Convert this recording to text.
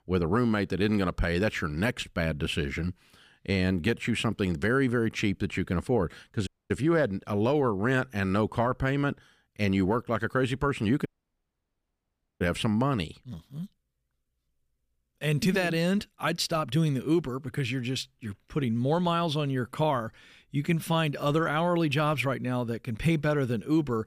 with a roommate that isn't gonna pay that's your next bad decision and get you something very, very cheap that you can afford. Because if you had a lower rent and no car payment and you worked like a crazy person, you could have some money. Mm-hmm. And to that end, I'd stop doing the Uber because you're just you're putting more miles on your car. You can find other hourly jobs right now that can pay better than Uber